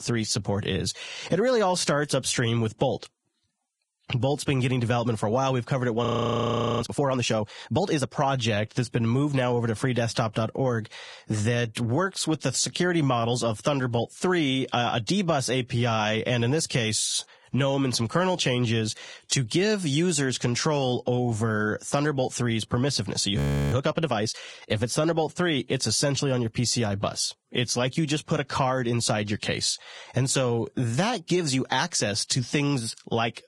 3 support is. It really all starts upstream with Bolt. Bolt's been getting development for a while. We've covered it once before on the show. Bolt is a project that's been moved now over to freedesktop.org that works with the security models of Thunderbolt 3, a Dbus API, and in this case, GNOME and some kernel changes to give users control over Thunderbolt 3's permissiveness. So you hook up a device. If it's Thunderbolt 3, it's essentially on your PCI bus. It's like you just put a card inside your case. And so that gives you access to things like